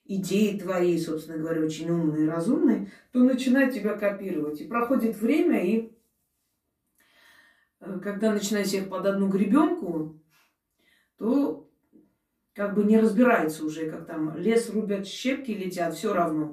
идеи твои, собственно говоря, очень умные и разумные, то начинает тебя копировать. И проходит время, и когда начинаешь всех под одну гребенку, то как бы не разбирается уже, как там лес рубят, щепки летят, все равно,